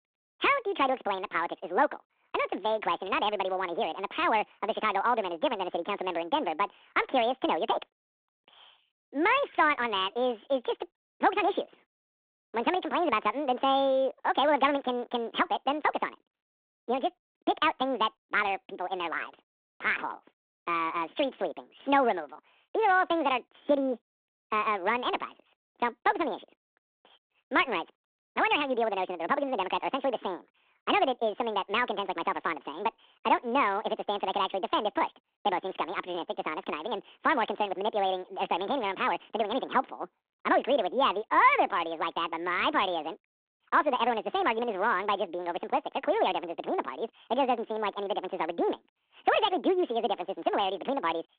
How do you try to explain that politics is local? I know it's a vague question, and not everybody will want to hear it. And the power of the Chicago Alderman is different than a city council member in Denver, but I'm curious to know your take. My thought on that is, is just to focus on issues. When somebody complains about something, then say, okay, well, if government can can help it, then focus on it. You know, just pick out things that bother people in their lives potholes, uh, uh, street sweeping, snow removal. These are all things that are city uh, uh, run enterprises. So focus on the issues. Martin writes I wonder how you deal with the notion that the Republicans and the Democrats are essentially the same. I know that it is something that malcontents like myself are fond of saying, but. I don't know if it's a stance that I could actually defend if pushed. They both seem scummy, opportunistic, dishonest, conniving, and far more concerned with manipulating—or sorry, maintaining their own power—than doing anything helpful. I'm always greeted with, "Yeah, the other party is like that, but my party isn't." Also, that everyone is the same argument is wrong by just being oversimplistic. There clearly are differences between the parties. It just doesn't seem like any of the differences are redeeming. So, what exactly do you see as the differences and similarities between the parties?